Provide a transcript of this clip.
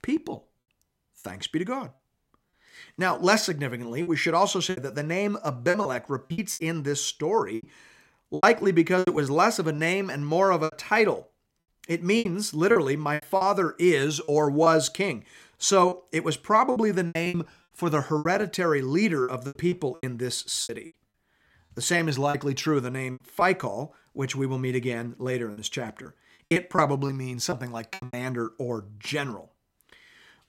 people. Thanks be to God. Now, less significantly, we should also say that the name Abimelech repeats in this story, likely because it was less of a name and more of a title. It means, literally, my father is or was king. So it was probably the name for the hereditary leader of the people in this city. The same is likely true of the name Phicol, which we will meet again later in this chapter. It probably means something like commander or general.